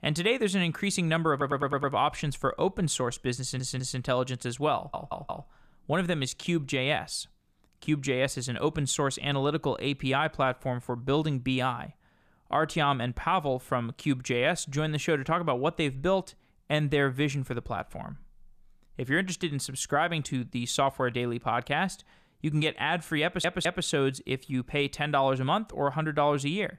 and today there's an increasing number of options for open source business intelligence as well. One of them is CubeJS. CubeJS is an open source analytical API platform for building BI. Artyom and Pavel from CubeJS join the show to talk about what they've built and their vision for the platform. If you're interested in subscribing to the Software Daily podcast, you can get ad free episodes if you pay $10 a month or $100 a year.